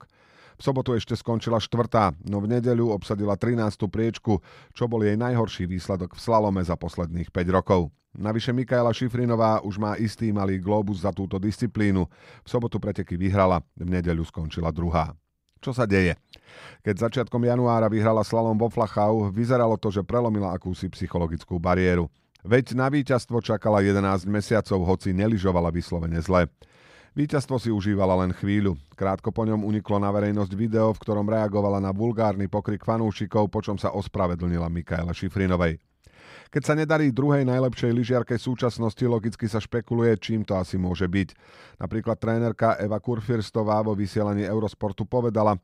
V sobotu ešte skončila štvrtá, no v nedeľu obsadila 13. priečku, čo bol jej najhorší výsledok v slalome za posledných 5 rokov. Navyše Mikaela Šifrinová už má istý malý globus za túto disciplínu. V sobotu preteky vyhrala, v nedeľu skončila druhá čo sa deje. Keď začiatkom januára vyhrala slalom vo Flachau, vyzeralo to, že prelomila akúsi psychologickú bariéru. Veď na víťazstvo čakala 11 mesiacov, hoci neližovala vyslovene zle. Víťazstvo si užívala len chvíľu. Krátko po ňom uniklo na verejnosť video, v ktorom reagovala na vulgárny pokrik fanúšikov, po čom sa ospravedlnila Mikaela Šifrinovej. Keď sa nedarí druhej najlepšej lyžiarkej súčasnosti, logicky sa špekuluje, čím to asi môže byť. Napríklad trénerka Eva Kurfirstová vo vysielaní Eurosportu povedala,